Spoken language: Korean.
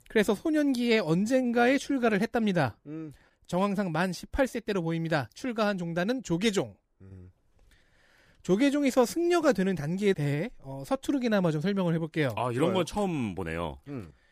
그래서 소년기에 언젠가에 출가를 했답니다. 음. 정황상 만 18세대로 보입니다. 출가한 종단은 조계종. 음. 조계종에서 승려가 되는 단계에 대해 어, 서투르기나마 좀 설명을 해볼게요. 아, 이런 그래요. 건 처음 보네요.